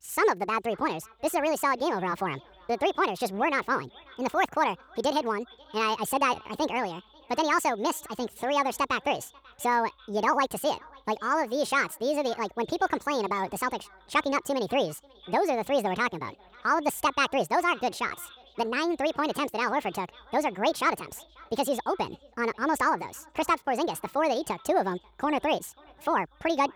some of the bad three pointers, this is a really solid game overall for him. The three pointers just were not falling. In the fourth quarter, he did hit one. And I, I said that, I think, earlier. But then he also missed, I think, three other step back threes. So you don't like to see it. Like all of these shots, these are the, like when people complain about the Celtics chucking up too many threes. Those are the threes that we're talking about. All of the step back threes, those aren't good shots. The nine three point attempts that Al Horford took, those are great shot attempts, because he's open on almost all of those. Christoph Porzingis, the four that he took, two of them corner threes, four pretty good,